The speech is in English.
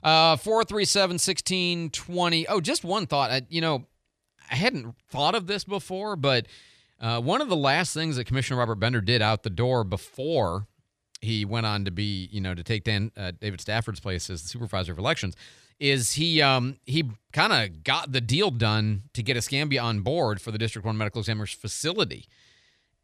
Uh, 437 16 20. Oh, just one thought, I, you know, I hadn't thought of this before, but uh, one of the last things that Commissioner Robert Bender did out the door before he went on to be you know to take dan uh, david stafford's place as the supervisor of elections is he um he kind of got the deal done to get a scambia on board for the district one medical examiner's facility